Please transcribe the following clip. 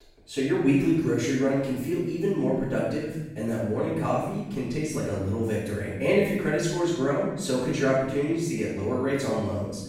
So your weekly grocery run can feel even more productive, and that morning coffee can taste like a little victory. And if your credit scores grow, so could your opportunities to get lower rates on loans,